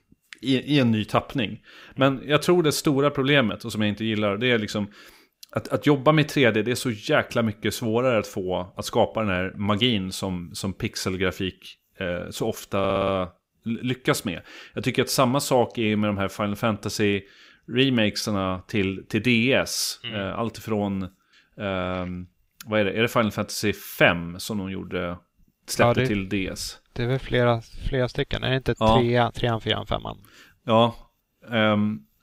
i, i en ny tappning. Men jag tror det stora problemet, och som jag inte gillar, det är liksom att, att jobba med 3D, det är så jäkla mycket svårare att få att skapa den här magin som, som pixelgrafik eh, så ofta lyckas med. Jag tycker att samma sak är med de här Final Fantasy-remakesarna till, till DS. Mm. Eh, Alltifrån... Eh, vad är det? Är det Final Fantasy 5 som de släppte Kari? till DS? Det är väl flera, flera stycken, är det inte ja. tre, trean, fyran, femman? Ja, um,